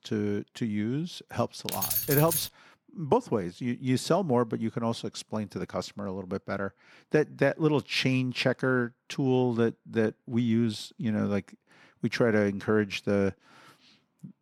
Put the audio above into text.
to to use helps a lot it helps both ways you you sell more but you can also explain to the customer a little bit better that that little chain checker tool that that we use you know like we try to encourage the